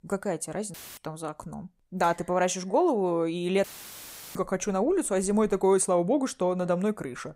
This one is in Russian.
какая тебе разница, что там за окном? Да, ты поворачиваешь, голову, и летом как хочу на улицу, а зимой такое, слава богу, что надо мной крыша.